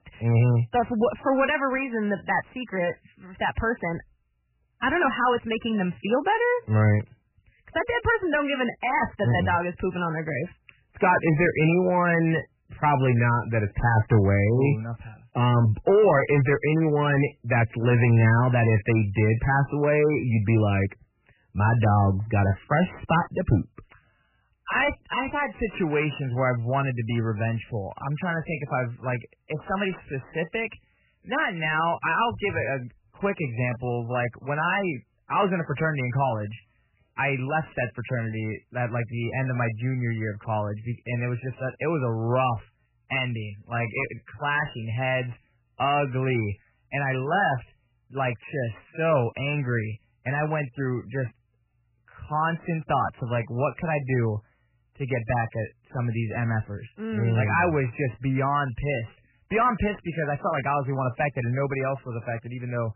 Mm-hmm. But for, for whatever reason, the, that secret, f- that person, I don't know how it's making them feel better. Right, because that dead person don't give an f that mm-hmm. that dog is pooping on their grave. Scott, is there anyone probably not that has passed away? Ooh, not past- um, or is there anyone that's living now that if they did pass away, you'd be like, "My dog's got a fresh spot to poop." I have had situations where I've wanted to be revengeful. I'm trying to think if I've like if somebody specific. Not now. I'll give right. it a quick example of like when I I was in a fraternity in college. I left said fraternity at like the end of my junior year of college, and it was just a, it was a rough. Ending like it clashing heads, ugly. And I left like just so angry. And I went through just constant thoughts of like, what could I do to get back at some of these MFers? Mm. Like, I was just beyond pissed, beyond pissed because I felt like I was the one affected and nobody else was affected, even though